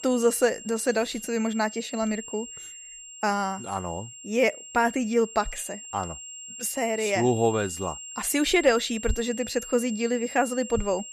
tu zase, zase další, co by možná těšila Mirku, a ano. je pátý díl Paxe. Ano. Série. Sluhové zla. Asi už je delší, protože ty předchozí díly vycházely po dvou.